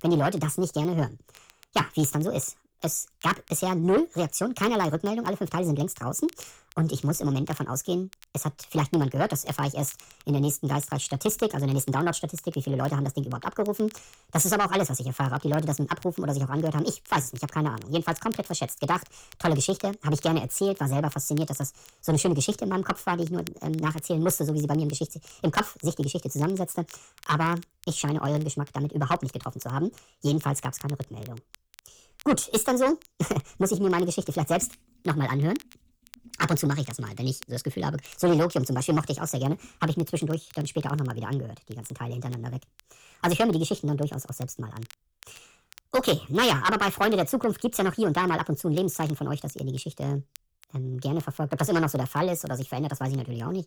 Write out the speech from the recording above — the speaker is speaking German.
wenn die Leute das nicht gerne hören. Ja, wie es dann so ist, es gab bisher null Reaktion, keinerlei Rückmeldung, alle fünf Teile sind längst draußen und ich muss im Moment davon ausgehen, es hat vielleicht niemand gehört, das erfahre ich erst in der nächsten Geistreich Statistik, also in der nächsten Download Statistik, wie viele Leute haben das Ding überhaupt abgerufen. Das ist aber auch alles, was ich erfahre, ob die Leute das nun abrufen oder sich auch angehört haben, ich weiß es nicht, ich habe keine Ahnung. Jedenfalls komplett verschätzt gedacht, tolle Geschichte, habe ich gerne erzählt, war selber fasziniert, dass das so eine schöne Geschichte in meinem Kopf war, die ich nur ähm, nacherzählen musste, so wie sie bei mir im, Geschichte, im Kopf sich die Geschichte zusammensetzte. Aber ich scheine euren Geschmack damit überhaupt nicht getroffen zu haben. Jedenfalls gab es keine Rückmeldung. Gut, ist dann so, muss ich mir meine Geschichte vielleicht selbst nochmal anhören. Ab und zu mache ich das mal, wenn ich so das Gefühl habe. Soliloquium zum Beispiel mochte ich auch sehr gerne. Habe ich mir zwischendurch dann später auch nochmal wieder angehört. Die ganzen Teile hintereinander weg. Also ich höre mir die Geschichten dann durchaus auch selbst mal an. Okay. Naja, aber bei Freunde der Zukunft gibt's ja noch hier und da mal ab und zu ein Lebenszeichen von euch, dass ihr die Geschichte ähm, gerne verfolgt. Ob das immer noch so der Fall ist oder sich verändert, das weiß ich natürlich auch